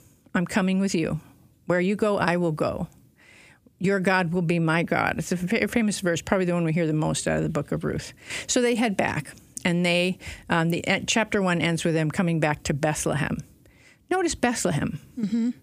I'm coming with you. Where you go, I will go. Your God will be my God. It's a famous verse, probably the one we hear the most out of the Book of Ruth. So they head back, and they, um, the chapter one ends with them coming back to Bethlehem. Notice Bethlehem.